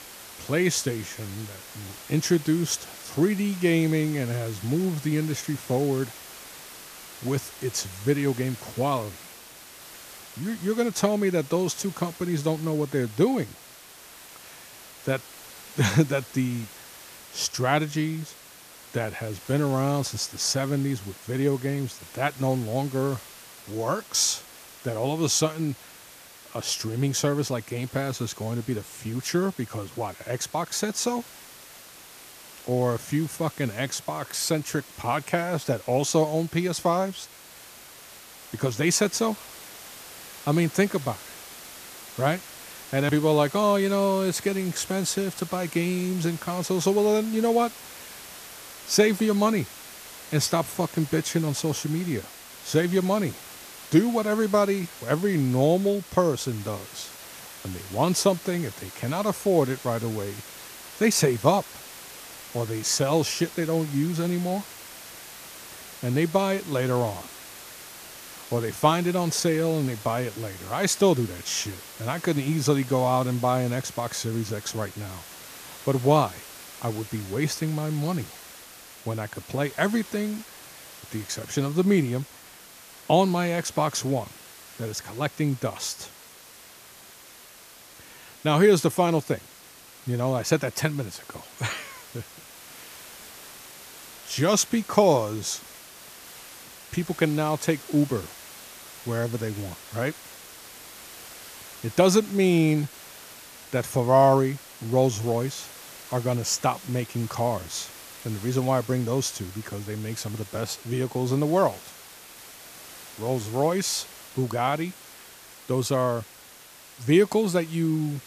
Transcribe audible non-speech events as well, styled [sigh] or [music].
playstation that r- introduced 3d gaming and has moved the industry forward with its video game quality. you're, you're going to tell me that those two companies don't know what they're doing, that, [laughs] that the strategies that has been around since the 70s with video games, that that no longer works. That all of a sudden, a streaming service like Game Pass is going to be the future because what? Xbox said so? Or a few fucking Xbox centric podcasts that also own PS5s because they said so? I mean, think about it, right? And then people are like, oh, you know, it's getting expensive to buy games and consoles. So, well, then you know what? Save your money and stop fucking bitching on social media. Save your money. Do what everybody, every normal person does. When they want something, if they cannot afford it right away, they save up. Or they sell shit they don't use anymore. And they buy it later on. Or they find it on sale and they buy it later. I still do that shit. And I couldn't easily go out and buy an Xbox Series X right now. But why? I would be wasting my money when I could play everything, with the exception of the medium. On my Xbox One that is collecting dust. Now, here's the final thing. You know, I said that 10 minutes ago. [laughs] Just because people can now take Uber wherever they want, right? It doesn't mean that Ferrari, Rolls Royce are going to stop making cars. And the reason why I bring those two, because they make some of the best vehicles in the world. Rolls-Royce, Bugatti, those are vehicles that you